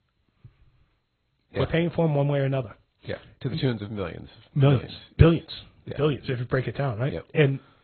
We're paying for them one way or another. Yeah, to the B- tunes of millions. Millions. millions. Yes. Billions. Billions yeah. if you break it down, right? Yep. and